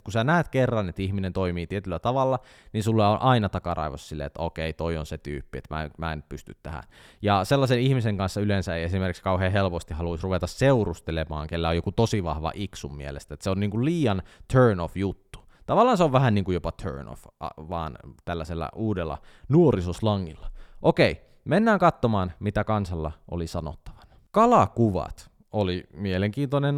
kun sä näet kerran, että ihminen toimii tietyllä tavalla, niin sulla on aina takaraivos silleen, että okei, okay, toi on se tyyppi, että mä en, mä en pysty tähän. Ja sellaisen ihmisen kanssa yleensä ei esimerkiksi kauhean helposti haluaisi ruveta seurustelemaan, kyllä, on joku tosi vahva iksu mielestä. Että se on niinku liian turn off juttu. Tavallaan se on vähän niinku jopa turn off, vaan tällaisella uudella nuorisoslangilla. Okei. Okay. Mennään katsomaan, mitä kansalla oli kala Kalakuvat oli mielenkiintoinen